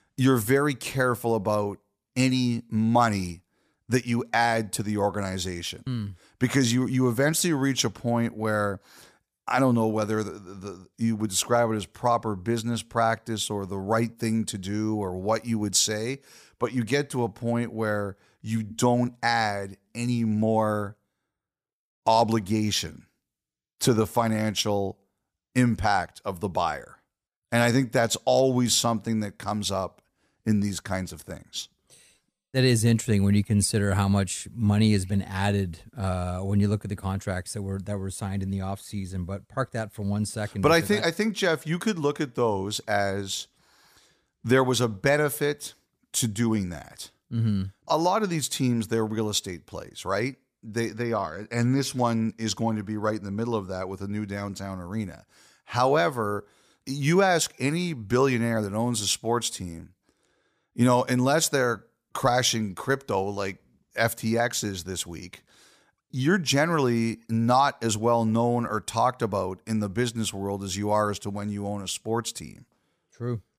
you're very careful about any money that you add to the organization. Mm. Because you, you eventually reach a point where I don't know whether the, the, the, you would describe it as proper business practice or the right thing to do or what you would say, but you get to a point where you don't add any more obligation. To the financial impact of the buyer, and I think that's always something that comes up in these kinds of things. That is interesting when you consider how much money has been added uh, when you look at the contracts that were that were signed in the off season. But park that for one second. But I think that- I think Jeff, you could look at those as there was a benefit to doing that. Mm-hmm. A lot of these teams, their real estate plays right. They, they are. And this one is going to be right in the middle of that with a new downtown arena. However, you ask any billionaire that owns a sports team, you know, unless they're crashing crypto like FTX is this week, you're generally not as well known or talked about in the business world as you are as to when you own a sports team. True.